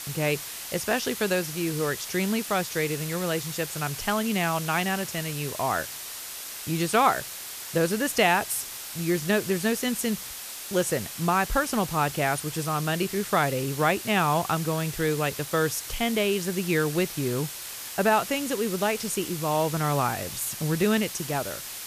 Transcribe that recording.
okay? Especially for those of you who are extremely frustrated in your relationships and I'm telling you now, 9 out of 10 of you are. You just are. Those are the stats. There's no there's no sense in Listen, my personal podcast, which is on Monday through Friday. Right now, I'm going through like the first 10 days of the year with you about things that we would like to see evolve in our lives and we're doing it together